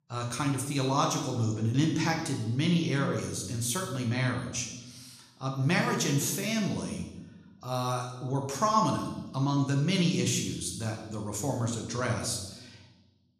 uh, kind of theological movement and impacted many areas and certainly marriage. Uh, marriage and family uh, were prominent among the many issues that the Reformers addressed.